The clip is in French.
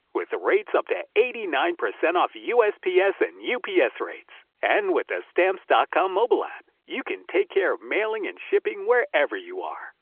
With rates up to 89% off USPS and UPS rates. And with the Stamps.com mobile app, you can take care of mailing and shipping wherever you are.